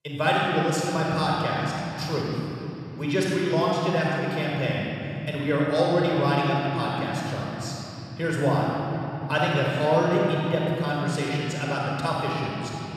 inviting you to listen to my podcast, Truth. We just relaunched it after the campaign, and we are already riding up the podcast charts. Here's why I think that hard, in depth conversations about the tough issues